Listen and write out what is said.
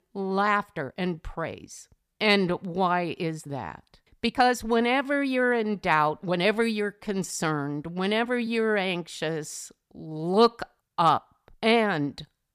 laughter and praise. And why is that? because whenever you're in doubt, whenever you're concerned, whenever you're anxious, look up. And